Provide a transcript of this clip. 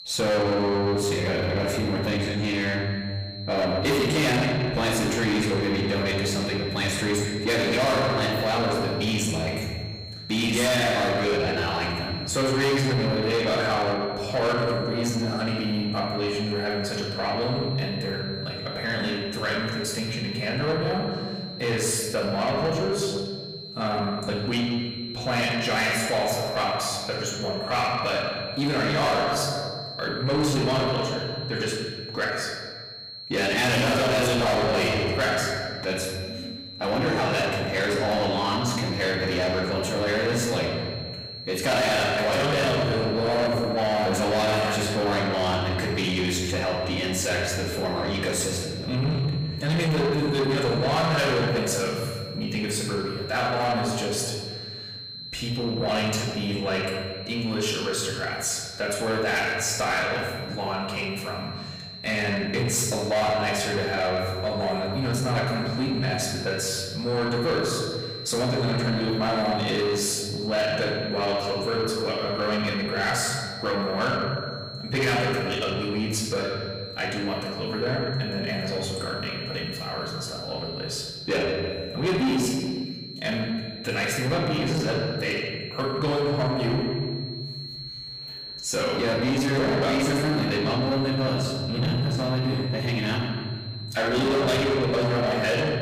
so let's see I got, a, I got a few more things in here uh, if you can plant some trees or maybe donate to something that plants trees if you have a yard plant flowers that bees like bees yeah. are good and i like them so i was reading something the other day about how part of the reason that honeybee populations are having such a problem and they're like apparently threatened with extinction in canada right now is the monocultures um, like we plant giant swaths of crops that are just one crop but even our yards are mostly monoculture. They're just grass. Yeah, and added up, don't that's really probably a lot to do with grass. That's. I wonder how that compares. All the lawns compared to the agricultural areas. Like, it's got to add up quite a bit. I don't know, but there's a lot of lawn. There's a lot land. of just boring lawn that could be used to help the insects that form our ecosystem that mm-hmm. we need. And I mean, the, the, the you know the lawn that everyone thinks of when you think of suburbia. That lawn is just people wanting to be like. English aristocrats. That's where that style of lawn came from. And it's a lot nicer to have a lawn that, you know, it's not a complete mess, but that's more diverse. So one thing that I'm trying to do with my lawn is let the wild clover that's growing in the grass grow more. I'm picking out like the really ugly weeds, but I do want the clover there. And then Anna's also gardening and putting flowers and stuff all over the place. Yeah. And we have bees. And the nice thing about bees is that they aren't going to harm you. So yeah, bees, are, bees are friendly. They bumble and they buzz. Mm-hmm. You know, that's all they do. They are hanging out. I really um, don't like it when they buzz around my head.